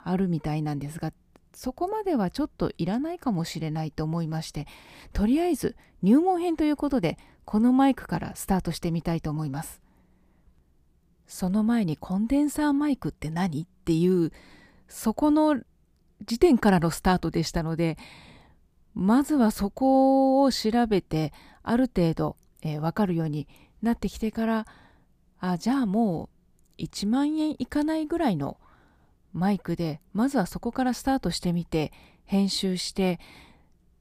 あるみたいなんですがそこまではちょっといらないかもしれないと思いましてとりあえず入門編ということでこのマイクからスタートしてみたいと思います。その前にコンデンサーマイクって何っていうそこの時点からのスタートでしたのでまずはそこを調べてある程度わ、えー、かるようになってきてからあじゃあもう1万円いかないぐらいのマイクでまずはそこからスタートしてみて編集して